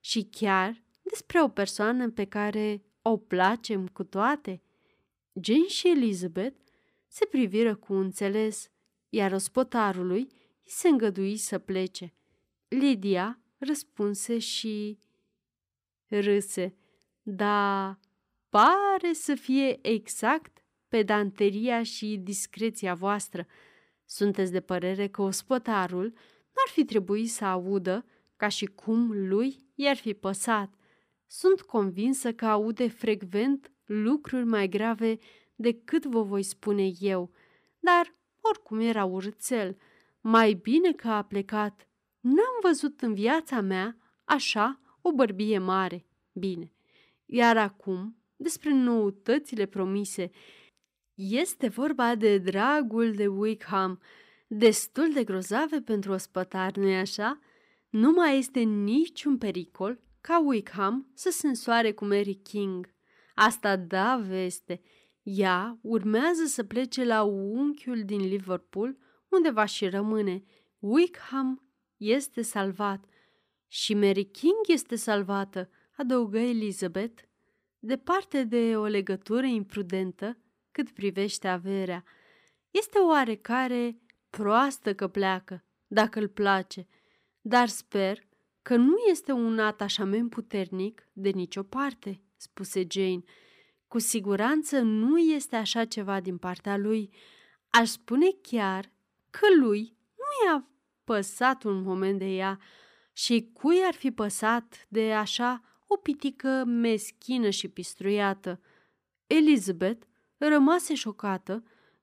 și chiar despre o persoană pe care o placem cu toate. gen și Elizabeth se priviră cu înțeles iar ospătarului i se îngădui să plece. Lydia răspunse și râse, da, pare să fie exact pedanteria și discreția voastră. Sunteți de părere că ospătarul nu ar fi trebuit să audă ca și cum lui i-ar fi păsat. Sunt convinsă că aude frecvent lucruri mai grave decât vă voi spune eu, dar oricum, era urâțel. mai bine că a plecat. N-am văzut în viața mea, așa, o bărbie mare. Bine. Iar acum, despre noutățile promise, este vorba de dragul de Wickham, destul de grozave pentru o spătarne, așa. Nu mai este niciun pericol ca Wickham să se însoare cu Mary King. Asta da veste. Ea urmează să plece la unchiul din Liverpool, unde va și rămâne. Wickham este salvat și Mary King este salvată, adăugă Elizabeth. Departe de o legătură imprudentă, cât privește averea, este oarecare proastă că pleacă, dacă îl place, dar sper că nu este un atașament puternic de nicio parte, spuse Jane. Cu siguranță nu este așa ceva din partea lui, aș spune chiar că lui nu i-a păsat un moment de ea, și cui ar fi păsat de așa o pitică meschină și pistruiată? Elizabeth rămase șocată,